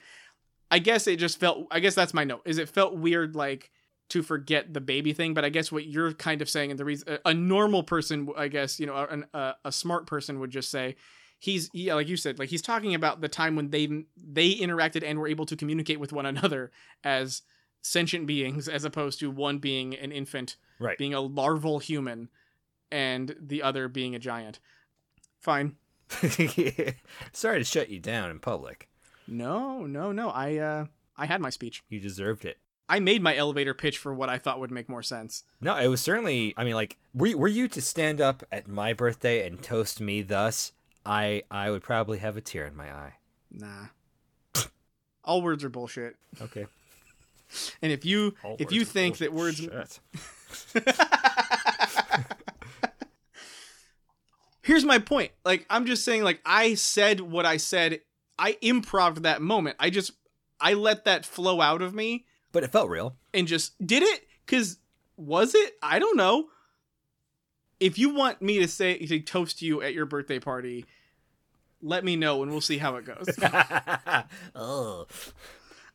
I guess it just felt, I guess that's my note, is it felt weird, like, to forget the baby thing. But I guess what you're kind of saying, and the reason a, a normal person, I guess, you know, a, a, a smart person would just say, He's yeah, like you said, like he's talking about the time when they they interacted and were able to communicate with one another as sentient beings, as opposed to one being an infant, right. being a larval human, and the other being a giant. Fine. Sorry to shut you down in public. No, no, no. I uh, I had my speech. You deserved it. I made my elevator pitch for what I thought would make more sense. No, it was certainly. I mean, like. Were you, were you to stand up at my birthday and toast me, thus I I would probably have a tear in my eye. Nah, all words are bullshit. Okay, and if you all if you are think bullshit. that words here's my point. Like I'm just saying. Like I said what I said. I improv that moment. I just I let that flow out of me. But it felt real. And just did it? Cause was it? I don't know if you want me to say to toast you at your birthday party let me know and we'll see how it goes